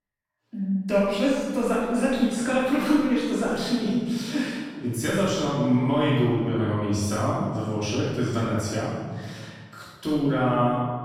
Dobrze, to za- zacznij. Skoro proponujesz, to zacznij. Więc ja zacznę od mojego ulubionego miejsca we Włoszech, to jest Wenecja, która.